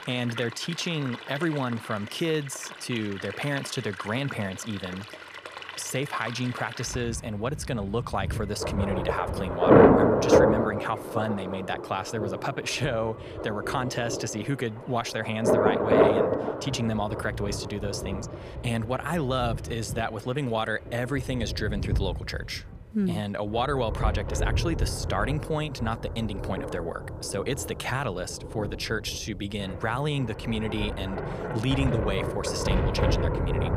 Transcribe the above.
And they're teaching everyone from kids to their parents to their grandparents, even. Safe hygiene practices and what it's going to look like for this community to have clean water. I'm just remembering how fun they made that class. There was a puppet show, there were contests to see who could wash their hands the right way and teaching them all the correct ways to do those things. And what I loved is that with living water, everything is driven through the local church. Mm. And a water well project is actually the starting point, not the ending point of their work. So it's the catalyst for the church to begin rallying the community and leading the way for sustainable change in their community.